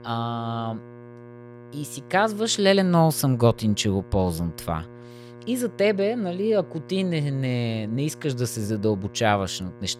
а, и си казваш леле много съм готин, че го ползвам това. И за тебе, нали ако ти не, не, не искаш да се задълбочаваш от